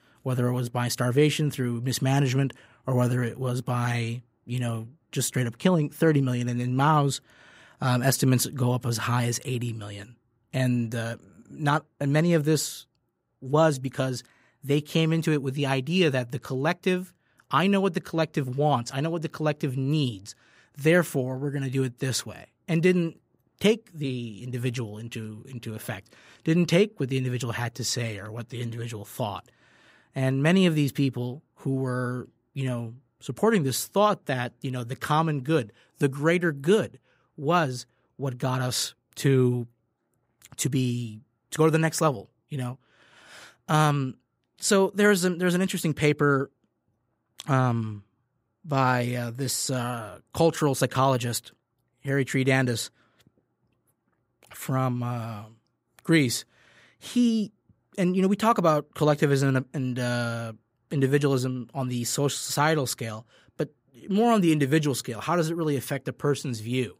whether it was by starvation through mismanagement or whether it was by you know, just straight up killing thirty million, and in Mao's um, estimates, go up as high as eighty million, and uh, not and many of this was because they came into it with the idea that the collective. I know what the collective wants. I know what the collective needs. Therefore, we're going to do it this way, and didn't take the individual into into effect. Didn't take what the individual had to say or what the individual thought, and many of these people who were, you know. Supporting this thought that you know the common good, the greater good, was what got us to, to be to go to the next level. You know, um. So there's a, there's an interesting paper, um, by uh, this uh, cultural psychologist Harry Tree treandis from uh, Greece. He and you know we talk about collectivism and. Uh, individualism on the societal scale but more on the individual scale how does it really affect a person's view